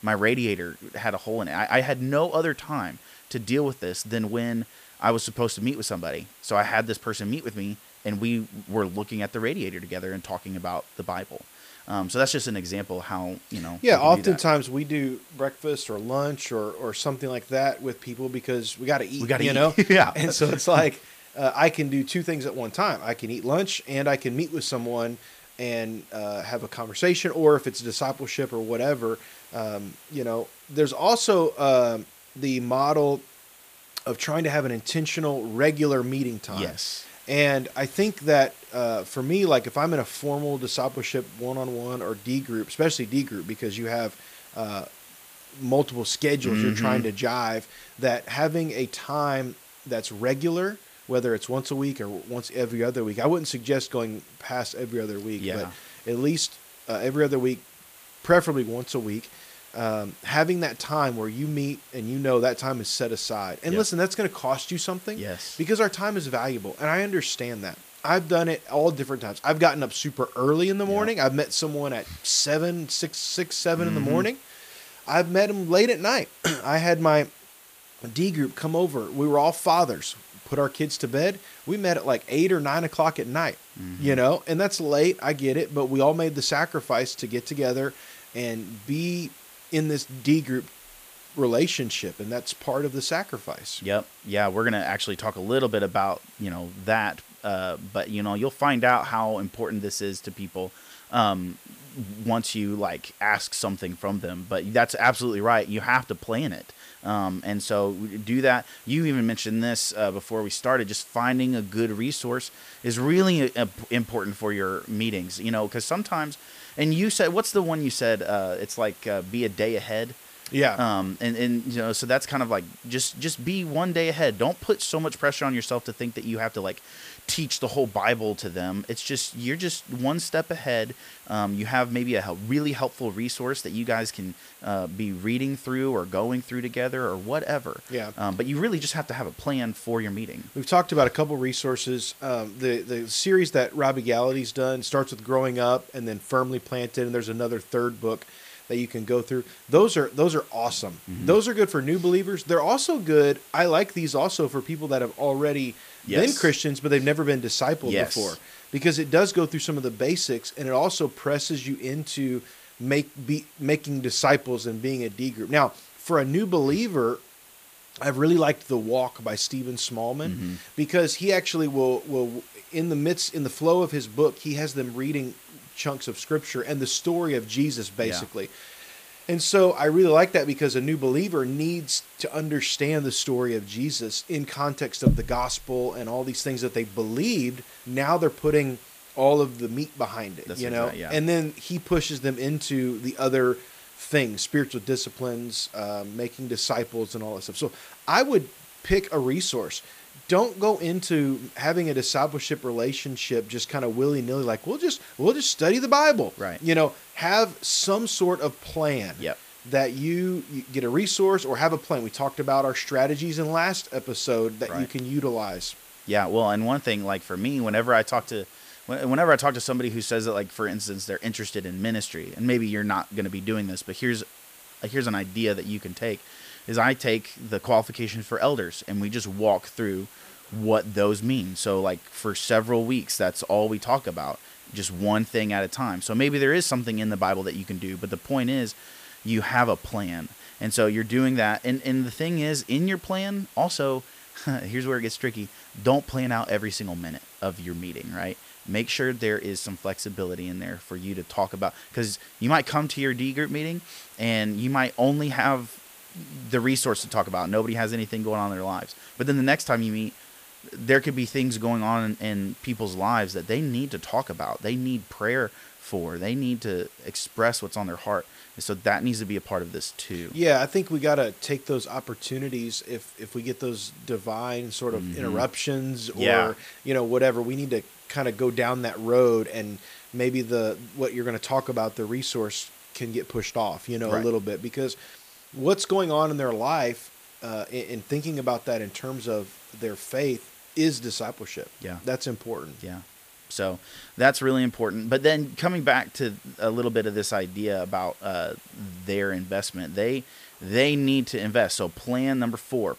my radiator had a hole in it. I, I had no other time to deal with this than when I was supposed to meet with somebody. So I had this person meet with me, and we were looking at the radiator together and talking about the Bible. Um, so that's just an example of how you know. Yeah, we oftentimes do we do breakfast or lunch or or something like that with people because we got to eat. We got to you eat. know. yeah, and so it's like. Uh, I can do two things at one time. I can eat lunch and I can meet with someone and uh, have a conversation, or if it's discipleship or whatever, um, you know, there's also uh, the model of trying to have an intentional, regular meeting time. Yes. And I think that uh, for me, like if I'm in a formal discipleship one on one or D group, especially D group because you have uh, multiple schedules, mm-hmm. you're trying to jive, that having a time that's regular. Whether it's once a week or once every other week, I wouldn't suggest going past every other week. Yeah. But at least uh, every other week, preferably once a week, um, having that time where you meet and you know that time is set aside. And yep. listen, that's going to cost you something. Yes, because our time is valuable, and I understand that. I've done it all different times. I've gotten up super early in the morning. Yep. I've met someone at seven, six, six, seven mm-hmm. in the morning. I've met them late at night. I had my D group come over. We were all fathers, put our kids to bed. We met at like eight or nine o'clock at night, mm-hmm. you know, and that's late. I get it, but we all made the sacrifice to get together and be in this D group relationship. And that's part of the sacrifice. Yep. Yeah. We're going to actually talk a little bit about, you know, that. Uh, but you know you'll find out how important this is to people um, once you like ask something from them. But that's absolutely right. You have to plan it, um, and so do that. You even mentioned this uh, before we started. Just finding a good resource is really a, a, important for your meetings. You know, because sometimes, and you said, what's the one you said? Uh, it's like uh, be a day ahead. Yeah. Um, and and you know, so that's kind of like just just be one day ahead. Don't put so much pressure on yourself to think that you have to like teach the whole Bible to them it's just you're just one step ahead um, you have maybe a help, really helpful resource that you guys can uh, be reading through or going through together or whatever yeah um, but you really just have to have a plan for your meeting we've talked about a couple resources um, the the series that Robbie Gallaty's done starts with growing up and then firmly planted and there's another third book that you can go through those are those are awesome mm-hmm. those are good for new believers they're also good I like these also for people that have already yes. been Christians but they've never been discipled yes. before because it does go through some of the basics, and it also presses you into make be making disciples and being a D group. Now, for a new believer, I've really liked the walk by Stephen Smallman mm-hmm. because he actually will will in the midst in the flow of his book, he has them reading chunks of scripture and the story of Jesus basically. Yeah. And so I really like that because a new believer needs to understand the story of Jesus in context of the gospel and all these things that they believed. Now they're putting all of the meat behind it, this you know. And then he pushes them into the other things, spiritual disciplines, uh, making disciples, and all that stuff. So I would. Pick a resource. Don't go into having a discipleship relationship just kind of willy-nilly, like we'll just, we'll just study the Bible. Right. You know, have some sort of plan. Yep. That you, you get a resource or have a plan. We talked about our strategies in last episode that right. you can utilize. Yeah. Well, and one thing, like for me, whenever I talk to whenever I talk to somebody who says that, like, for instance, they're interested in ministry, and maybe you're not going to be doing this, but here's here's an idea that you can take is i take the qualifications for elders and we just walk through what those mean so like for several weeks that's all we talk about just one thing at a time so maybe there is something in the bible that you can do but the point is you have a plan and so you're doing that and, and the thing is in your plan also here's where it gets tricky don't plan out every single minute of your meeting, right? Make sure there is some flexibility in there for you to talk about because you might come to your D group meeting and you might only have the resource to talk about. Nobody has anything going on in their lives. But then the next time you meet, there could be things going on in, in people's lives that they need to talk about. They need prayer for. They need to express what's on their heart. And so that needs to be a part of this too. Yeah. I think we gotta take those opportunities if if we get those divine sort of interruptions mm-hmm. or, yeah. you know, whatever, we need to kind of go down that road and maybe the what you're gonna talk about, the resource, can get pushed off, you know, right. a little bit. Because what's going on in their life, uh, in, in thinking about that in terms of their faith is discipleship yeah that's important yeah so that's really important but then coming back to a little bit of this idea about uh, their investment they they need to invest so plan number four